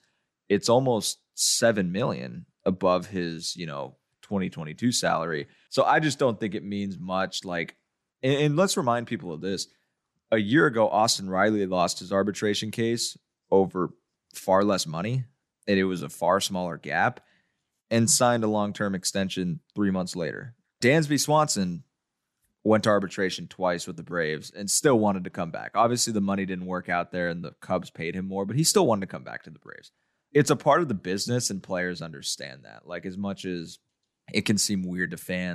It's almost 7 million above his, you know, 2022 salary. So I just don't think it means much. Like, and let's remind people of this. A year ago, Austin Riley lost his arbitration case over far less money. And it was a far smaller gap and signed a long-term extension three months later dansby swanson went to arbitration twice with the braves and still wanted to come back obviously the money didn't work out there and the cubs paid him more but he still wanted to come back to the braves it's a part of the business and players understand that like as much as it can seem weird to